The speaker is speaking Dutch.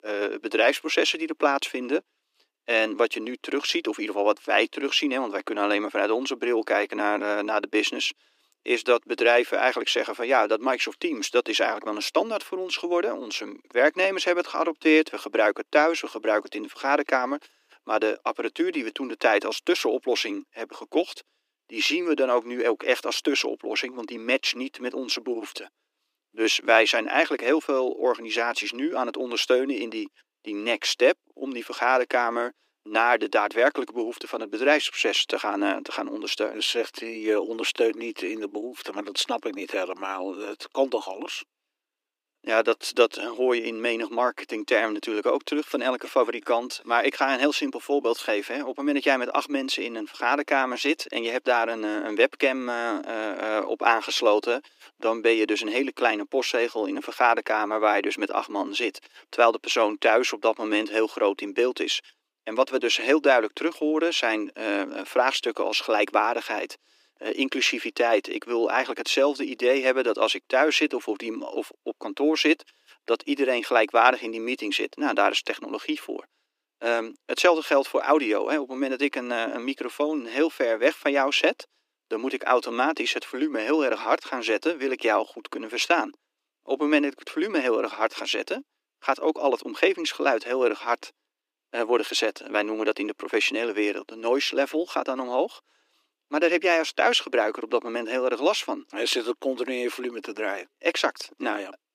uh, bedrijfsprocessen die er plaatsvinden. En wat je nu terugziet, of in ieder geval wat wij terugzien, hè, want wij kunnen alleen maar vanuit onze bril kijken naar, uh, naar de business, is dat bedrijven eigenlijk zeggen van ja, dat Microsoft Teams, dat is eigenlijk wel een standaard voor ons geworden. Onze werknemers hebben het geadopteerd, we gebruiken het thuis, we gebruiken het in de vergaderkamer, maar de apparatuur die we toen de tijd als tussenoplossing hebben gekocht, die zien we dan ook nu ook echt als tussenoplossing, want die matcht niet met onze behoeften. Dus wij zijn eigenlijk heel veel organisaties nu aan het ondersteunen in die, die next step. om die vergaderkamer naar de daadwerkelijke behoeften van het bedrijfsproces te gaan, uh, te gaan ondersteunen. Dus zegt hij, je ondersteunt niet in de behoeften. Maar dat snap ik niet helemaal. Het kan toch alles? Ja, dat, dat hoor je in menig marketingterm natuurlijk ook terug van elke fabrikant. Maar ik ga een heel simpel voorbeeld geven. Hè. Op het moment dat jij met acht mensen in een vergaderkamer zit. en je hebt daar een, een webcam uh, uh, op aangesloten. Dan ben je dus een hele kleine postzegel in een vergaderkamer waar je dus met acht man zit. Terwijl de persoon thuis op dat moment heel groot in beeld is. En wat we dus heel duidelijk terughoorden zijn uh, vraagstukken als gelijkwaardigheid, uh, inclusiviteit. Ik wil eigenlijk hetzelfde idee hebben dat als ik thuis zit of op, die, of op kantoor zit, dat iedereen gelijkwaardig in die meeting zit. Nou, daar is technologie voor. Um, hetzelfde geldt voor audio. Hè. Op het moment dat ik een, een microfoon heel ver weg van jou zet. Dan moet ik automatisch het volume heel erg hard gaan zetten. Wil ik jou goed kunnen verstaan? Op het moment dat ik het volume heel erg hard ga zetten. gaat ook al het omgevingsgeluid heel erg hard eh, worden gezet. Wij noemen dat in de professionele wereld de noise level, gaat dan omhoog. Maar daar heb jij als thuisgebruiker op dat moment heel erg last van. Hij zit er continu in je volume te draaien. Exact. Nou, ja.